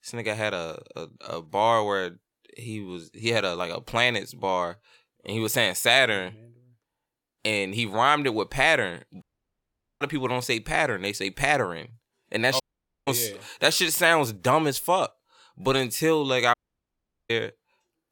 this nigga had a, a, a bar where he was, he had a like a Planets bar and he was saying Saturn and he rhymed it with pattern. But lot of people don't say pattern, they say pattern. And that oh, shit yeah, sounds, yeah, yeah. that shit sounds dumb as fuck. But until like elsewhere,